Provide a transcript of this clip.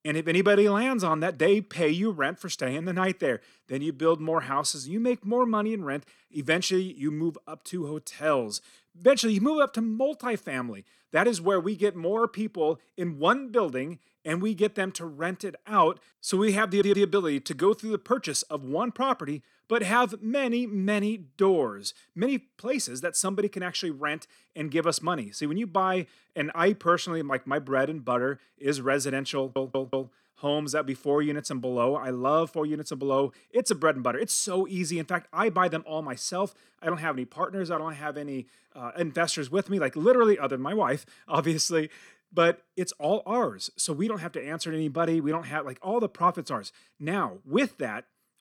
And if anybody lands on that, they pay you rent for staying the night there. Then you build more houses. You make more money in rent. Eventually, you move up to hotels. Eventually, you move up to multifamily. That is where we get more people in one building and we get them to rent it out. So we have the ability to go through the purchase of one property, but have many, many doors, many places that somebody can actually rent and give us money. See, when you buy, and I personally, like my bread and butter, is residential. Homes that be four units and below. I love four units and below. It's a bread and butter. It's so easy. In fact, I buy them all myself. I don't have any partners. I don't have any uh, investors with me, like literally, other than my wife, obviously, but it's all ours. So we don't have to answer to anybody. We don't have like all the profits ours. Now, with that,